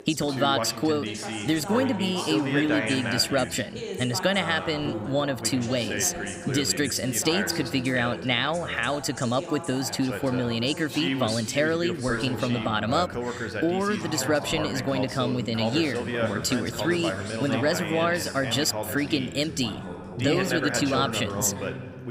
he told Vox, quote, there's going to be a really big disruption, and it's going to happen one of two ways. Districts and states could figure out now how to come up with those two to four million acre feet voluntarily, working from the bottom up, or the disruption is going to come within a year, or two or three, when the reservoirs are just freaking empty. Those are the two options.